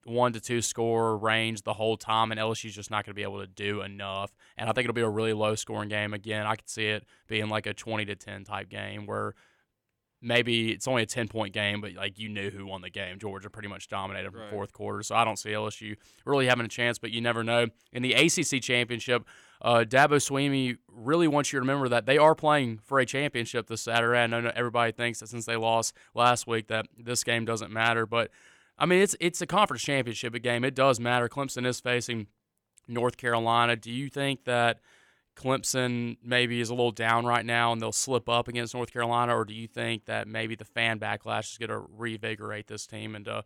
one to two score range the whole time and lsu's just not going to be able to do enough and i think it'll be a really low scoring game again i could see it being like a 20 to 10 type game where maybe it's only a 10 point game but like you knew who won the game georgia pretty much dominated the right. fourth quarter so i don't see lsu really having a chance but you never know in the acc championship uh, dabo Sweeney really wants you to remember that they are playing for a championship this saturday and everybody thinks that since they lost last week that this game doesn't matter but I mean, it's it's a conference championship a game. It does matter. Clemson is facing North Carolina. Do you think that Clemson maybe is a little down right now, and they'll slip up against North Carolina, or do you think that maybe the fan backlash is going to reinvigorate this team into